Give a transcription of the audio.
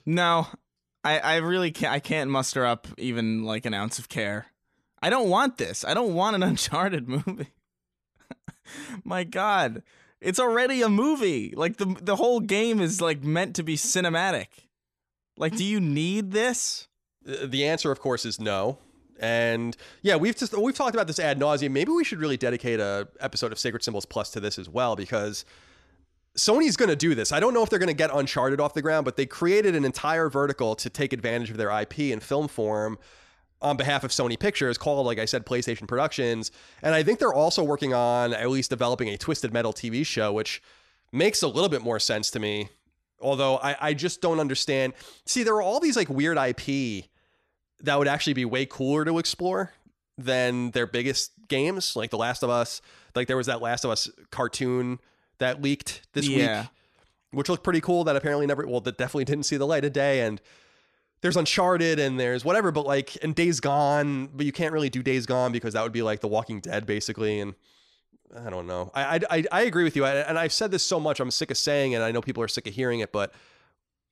No, I I really can't. I can't muster up even like an ounce of care. I don't want this. I don't want an Uncharted movie. My God. It's already a movie. Like the the whole game is like meant to be cinematic. Like, do you need this? The answer, of course, is no. And yeah, we've just we've talked about this ad nauseum. Maybe we should really dedicate a episode of Sacred Symbols Plus to this as well, because Sony's going to do this. I don't know if they're going to get Uncharted off the ground, but they created an entire vertical to take advantage of their IP in film form. On behalf of Sony Pictures, called, like I said, PlayStation Productions. And I think they're also working on at least developing a Twisted Metal TV show, which makes a little bit more sense to me. Although I, I just don't understand. See, there are all these like weird IP that would actually be way cooler to explore than their biggest games, like The Last of Us. Like there was that Last of Us cartoon that leaked this yeah. week, which looked pretty cool that apparently never, well, that definitely didn't see the light of day. And, there's Uncharted and there's whatever, but like and Days Gone, but you can't really do Days Gone because that would be like The Walking Dead, basically. And I don't know. I I I agree with you. I, and I've said this so much, I'm sick of saying it, and I know people are sick of hearing it, but